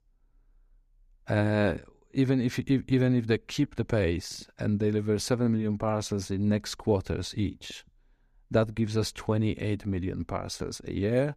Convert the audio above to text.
uh, even if, if even if they keep the pace and deliver seven million parcels in next quarters each, that gives us twenty eight million parcels a year,